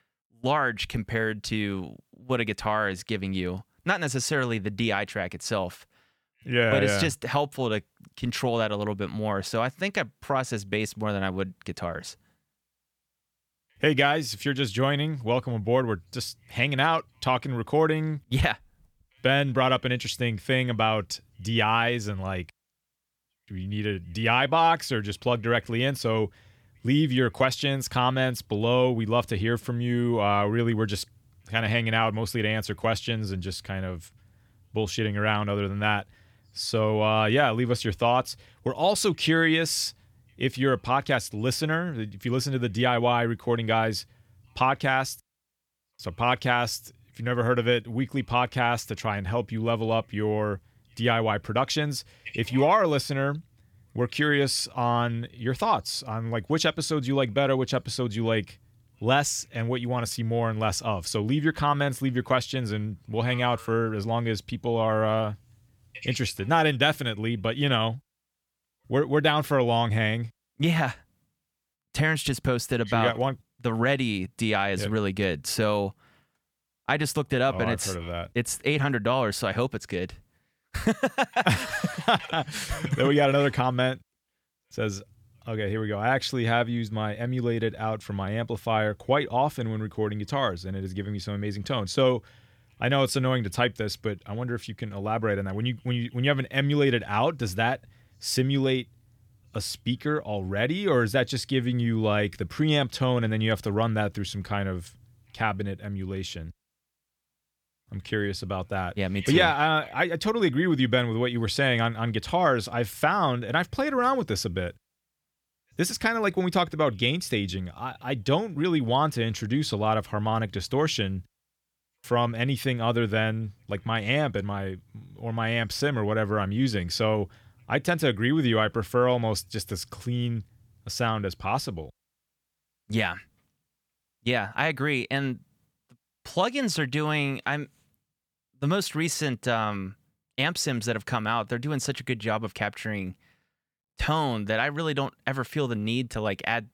large compared to what a guitar is giving you not necessarily the di track itself yeah but it's yeah. just helpful to control that a little bit more so i think i process bass more than i would guitars hey guys if you're just joining welcome aboard we're just hanging out talking recording yeah ben brought up an interesting thing about di's and like do we need a di box or just plug directly in so leave your questions comments below we'd love to hear from you uh really we're just kind of hanging out mostly to answer questions and just kind of bullshitting around other than that so uh yeah leave us your thoughts we're also curious if you're a podcast listener if you listen to the DIY recording guys podcast so podcast if you've never heard of it weekly podcast to try and help you level up your DIY productions if you are a listener we're curious on your thoughts on like which episodes you like better which episodes you like less and what you want to see more and less of so leave your comments leave your questions and we'll hang out for as long as people are uh interested not indefinitely but you know we're, we're down for a long hang yeah terence just posted about the ready di is yeah. really good so i just looked it up oh, and I've it's it's 800 so i hope it's good then we got another comment it says Okay, here we go. I actually have used my emulated out from my amplifier quite often when recording guitars, and it is giving me some amazing tone. So, I know it's annoying to type this, but I wonder if you can elaborate on that. When you when you when you have an emulated out, does that simulate a speaker already, or is that just giving you like the preamp tone, and then you have to run that through some kind of cabinet emulation? I'm curious about that. Yeah, me too. But yeah, I, I totally agree with you, Ben, with what you were saying on on guitars. I've found, and I've played around with this a bit this is kind of like when we talked about gain staging I, I don't really want to introduce a lot of harmonic distortion from anything other than like my amp and my or my amp sim or whatever i'm using so i tend to agree with you i prefer almost just as clean a sound as possible yeah yeah i agree and the plugins are doing i'm the most recent um amp sims that have come out they're doing such a good job of capturing tone that i really don't ever feel the need to like add